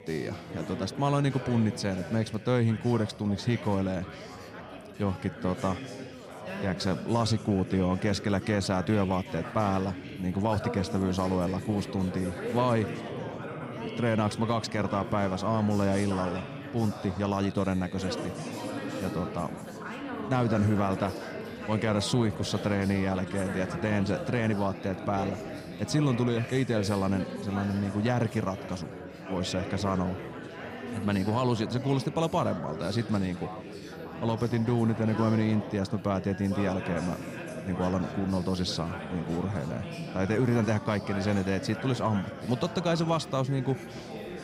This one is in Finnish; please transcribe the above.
Ja, ja tota, mä aloin niinku punnitseen, että meiks mä töihin kuudeksi tunniksi hikoilee, johonkin tota, lasikuutio on keskellä kesää, työvaatteet päällä, niin kuin vauhtikestävyysalueella kuusi tuntia, vai treenaanko mä kaksi kertaa päivässä, aamulla ja illalla, puntti ja laji todennäköisesti. Ja tota, näytän hyvältä, voin käydä suihkussa treenin jälkeen, tiedätkö? teen se treenivaatteet päällä. Et silloin tuli ehkä itsellä sellainen, sellainen niinku järkiratkaisu, voisi se ehkä sanoa. että niinku se kuulosti paljon paremmalta. Ja sitten mä, niinku, mä, lopetin duunit ennen kuin mä menin Intiin ja sitten mä päätin, että jälkeen mä niinku alan kunnolla tosissaan urheilemaan niinku urheilee. Tai yritän tehdä kaikkeni niin sen eteen, että siitä tulisi ammatti. Mutta totta kai se vastaus niinku,